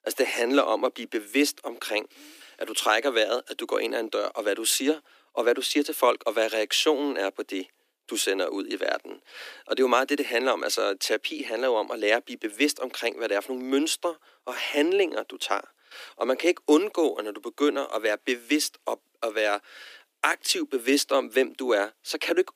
Altså, det handler om at blive bevidst omkring, at du trækker vejret, at du går ind ad en dør og hvad du siger og hvad du siger til folk og hvad reaktionen er på det du sender ud i verden. Og det er jo meget det det handler om. Altså, terapi handler jo om at lære at blive bevidst omkring, hvad det er for nogle mønstre og handlinger, du tager. Og man kan ikke undgå, at når du begynder at være bevidst og at være aktivt bevidst om, hvem du er, så kan du ikke